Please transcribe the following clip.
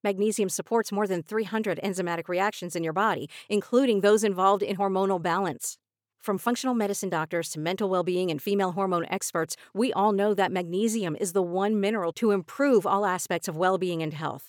Magnesium supports more than 300 enzymatic reactions in your body, including those involved in hormonal balance. From functional medicine doctors to mental well being and female hormone experts, we all know that magnesium is the one mineral to improve all aspects of well being and health.